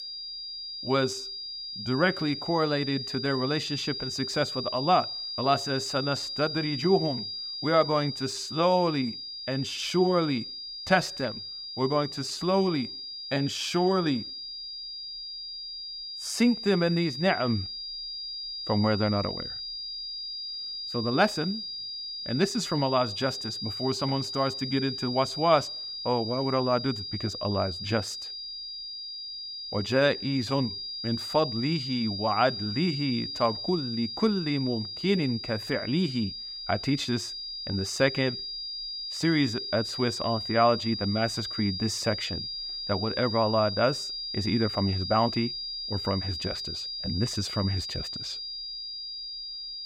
was directly correlated to their relationship and success with Allah. Allah says سَنَسْتَدْرِجُهُمْ. We are going to slowly and surely. Test them. We're going to slowly and surely sink them in these نعم, from where they're not aware. So, the lesson, and this is from Allah's justice, before someone starts to get into waswas, oh, why would Allah do this? Because Allah is just. I teach this in the second series at swiss on theology the masses creed this section that whatever allah does is either from his bounty or from his justice and this is from his justice